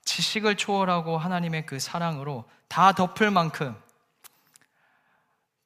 지식을 초월하고 하나님의 그 사랑으로 다 덮을 만큼.